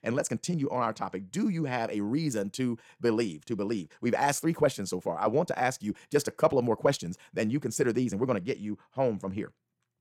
and let's continue on our topic do you have a reason to believe to believe we've asked three questions so far i want to ask you just a couple of more questions then you consider these and we're going to get you home from here